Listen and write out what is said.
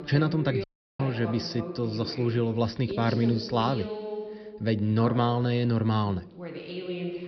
Čo je na tom tak divného, že by si to zaslúžilo vlastných pár minút slávy? Veď normálne je normálne.